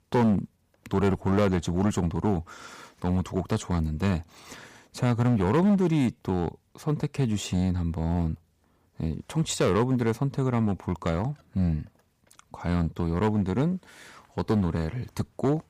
노래를 골라야 될지 모를 정도로 너무 두곡다 좋았는데 자 그럼 여러분들이 또 선택해주신 한번 청취자 여러분들의 선택을 한번 볼까요 음 과연 또 여러분들은 어떤 노래를 듣고